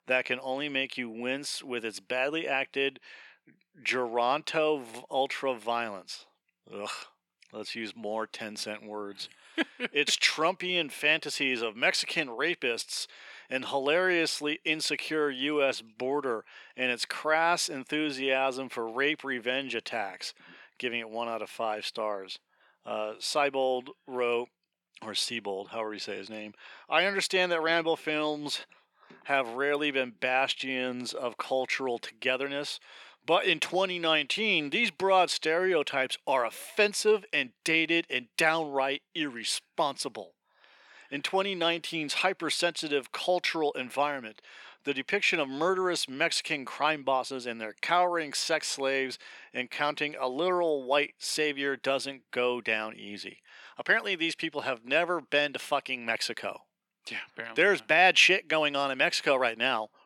that can only make you wince with its badly acted Geronto ultra violence. Ugh, let's use more 10 cent words. its Trumpian fantasies of Mexican rapists. And hilariously insecure US border and its crass enthusiasm for rape revenge attacks, giving it one out of five stars. Uh, Seibold wrote, or Seibold, however you say his name, I understand that Rambo films have rarely been bastions of cultural togetherness, but in 2019, these broad stereotypes are offensive and dated and downright irresponsible. In 2019's hypersensitive cultural environment, the depiction of murderous Mexican crime bosses and their cowering sex slaves and counting a literal white savior doesn't go down easy. Apparently these people have never been to fucking Mexico. Yeah, apparently. There's bad shit going on in Mexico right now,